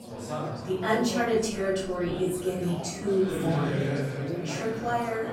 the uncharted territory is getting too foreign. Tripwire